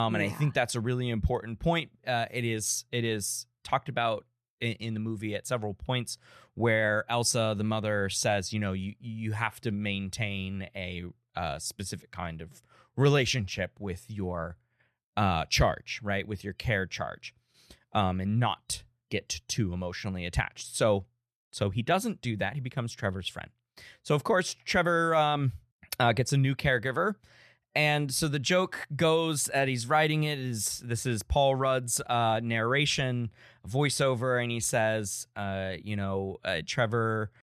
and yeah. I think that's a really important point. Uh, it is it is talked about in, in the movie at several points where Elsa, the mother, says, "You know, you you have to maintain a, a specific kind of relationship with your uh, charge, right? With your care charge." Um, and not get too emotionally attached. So so he doesn't do that. He becomes Trevor's friend. So of course Trevor um uh, gets a new caregiver. And so the joke goes that uh, he's writing it is this is Paul Rudd's uh narration voiceover and he says uh, you know uh, Trevor